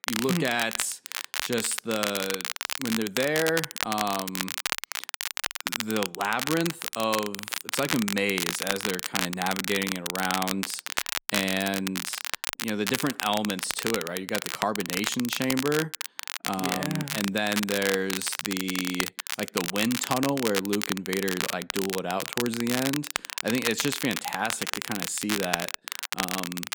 you look at just the, when they're there, um, the labyrinth of, it's like a maze as they're kind of navigating it around. And, you know, the different elements to it, right? You got the carbonation chamber. Um, yeah. And then there's the, like, the wind tunnel where Luke and Vader, like, duel it out towards the end. I think it's just fantastic to kind of see that um